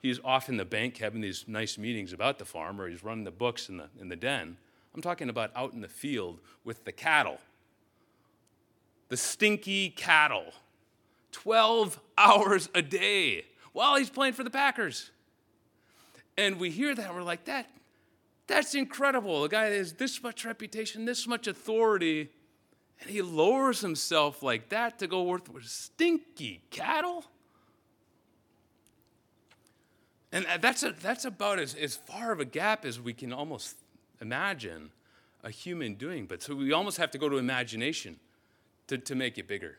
off in the bank having these nice meetings about the farm or he's running the books in the, in the den. I'm talking about out in the field with the cattle. The stinky cattle. 12 hours a day while he's playing for the Packers. And we hear that and we're like that that's incredible. A guy that has this much reputation, this much authority and he lowers himself like that to go work with stinky cattle. And that's, a, that's about as, as far of a gap as we can almost imagine a human doing. But so we almost have to go to imagination to, to make it bigger.